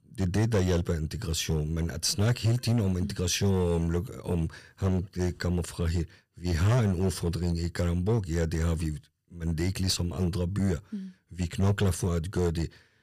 er det, der hjælper integration. Men at snakke hele tiden om integration, om, om ham, det kommer fra her. Vi har en udfordring i Karambok, ja, det har vi, men det er ikke ligesom andre byer. Vi knokler for at gøre det